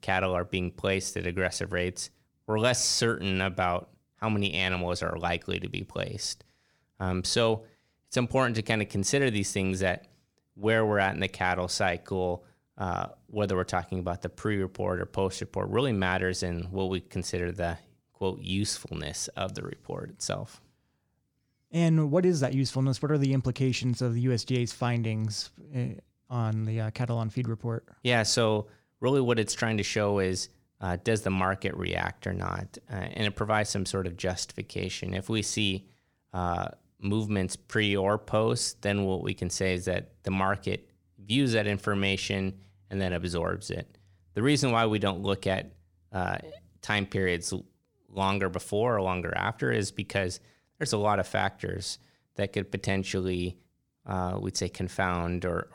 cattle are being placed at aggressive rates, we're less certain about how many animals are likely to be placed. Um, so, it's important to kind of consider these things that where we're at in the cattle cycle, uh, whether we're talking about the pre report or post report, really matters in what we consider the quote usefulness of the report itself. And what is that usefulness? What are the implications of the USDA's findings? on the uh, catalan feed report. yeah so really what it's trying to show is uh, does the market react or not uh, and it provides some sort of justification if we see uh, movements pre or post then what we can say is that the market views that information and then absorbs it the reason why we don't look at uh, time periods longer before or longer after is because there's a lot of factors that could potentially. Uh, we'd say confound or,